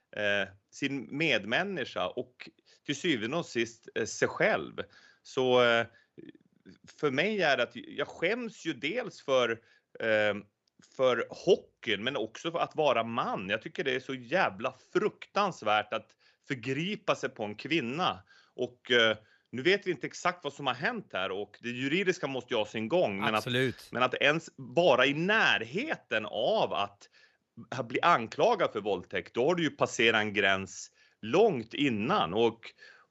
eh, sin medmänniska och till syvende och sist eh, sig själv. Så eh, för mig är det att jag skäms ju dels för eh, för hockeyn, men också för att vara man. Jag tycker det är så jävla fruktansvärt att förgripa sig på en kvinna. Och eh, nu vet vi inte exakt vad som har hänt här och det juridiska måste jag ju ha sin gång. Absolut. Men, att, men att ens bara i närheten av att, att bli anklagad för våldtäkt, då har du ju passerat en gräns långt innan. Och,